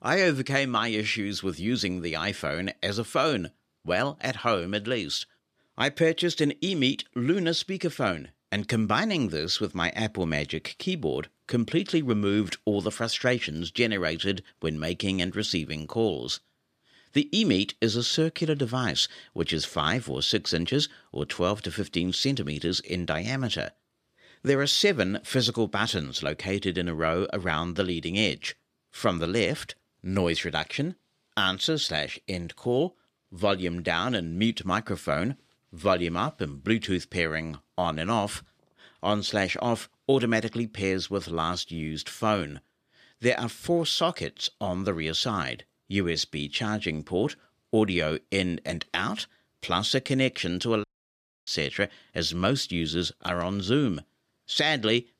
I overcame my issues with using the iPhone as a phone. Well, at home at least. I purchased an eMeet Lunar speakerphone and combining this with my Apple Magic keyboard completely removed all the frustrations generated when making and receiving calls. The eMeet is a circular device which is 5 or 6 inches or 12 to 15 centimeters in diameter. There are seven physical buttons located in a row around the leading edge. From the left, noise reduction, answer slash end call, volume down and mute microphone. Volume up and Bluetooth pairing on and off. On slash off automatically pairs with last used phone. There are four sockets on the rear side. USB charging port, audio in and out, plus a connection to a etc. as most users are on Zoom. Sadly,